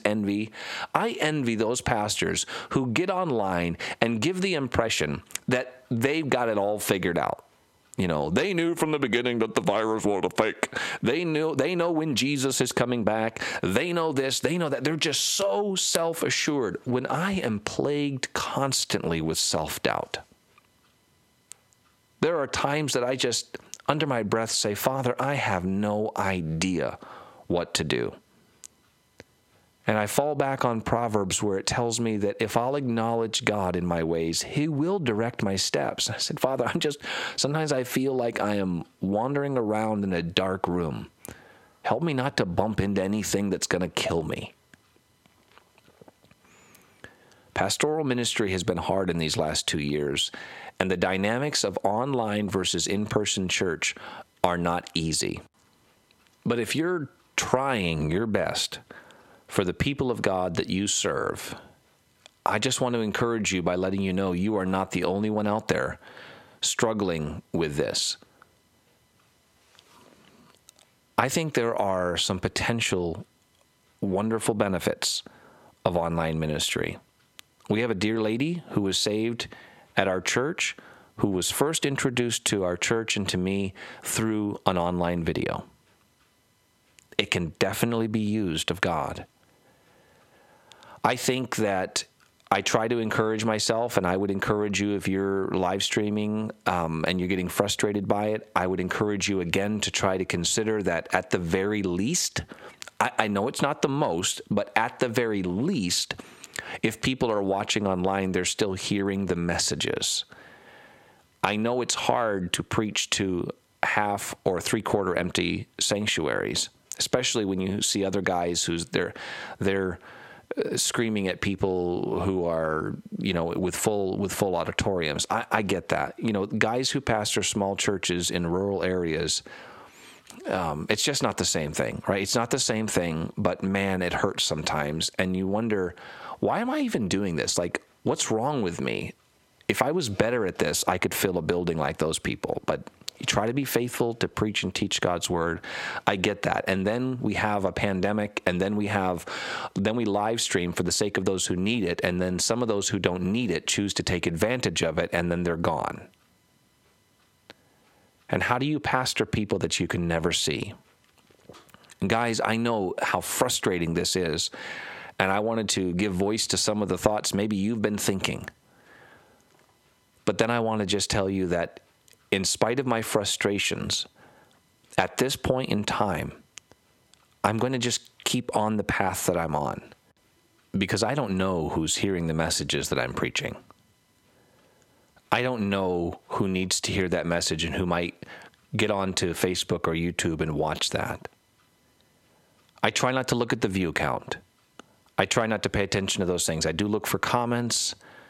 envy? I envy those pastors who get online and give the impression that they've got it all figured out. You know, they knew from the beginning that the virus was a fake. They knew they know when Jesus is coming back. They know this. They know that. They're just so self-assured. When I am plagued constantly with self-doubt, there are times that I just, under my breath, say, Father, I have no idea what to do. And I fall back on Proverbs where it tells me that if I'll acknowledge God in my ways, He will direct my steps. I said, Father, I'm just, sometimes I feel like I am wandering around in a dark room. Help me not to bump into anything that's going to kill me. Pastoral ministry has been hard in these last two years, and the dynamics of online versus in person church are not easy. But if you're trying your best, For the people of God that you serve, I just want to encourage you by letting you know you are not the only one out there struggling with this. I think there are some potential wonderful benefits of online ministry. We have a dear lady who was saved at our church, who was first introduced to our church and to me through an online video. It can definitely be used of God. I think that I try to encourage myself, and I would encourage you if you're live streaming um, and you're getting frustrated by it, I would encourage you again to try to consider that at the very least, I, I know it's not the most, but at the very least, if people are watching online, they're still hearing the messages. I know it's hard to preach to half or three-quarter empty sanctuaries, especially when you see other guys who's there, they're... they're screaming at people who are you know with full with full auditoriums i i get that you know guys who pastor small churches in rural areas um, it's just not the same thing right it's not the same thing but man it hurts sometimes and you wonder why am i even doing this like what's wrong with me if i was better at this i could fill a building like those people but you try to be faithful to preach and teach god's word i get that and then we have a pandemic and then we have then we live stream for the sake of those who need it, and then some of those who don't need it choose to take advantage of it, and then they're gone. And how do you pastor people that you can never see? Guys, I know how frustrating this is, and I wanted to give voice to some of the thoughts maybe you've been thinking. But then I want to just tell you that in spite of my frustrations, at this point in time, I'm going to just Keep on the path that I'm on because I don't know who's hearing the messages that I'm preaching. I don't know who needs to hear that message and who might get onto Facebook or YouTube and watch that. I try not to look at the view count, I try not to pay attention to those things. I do look for comments,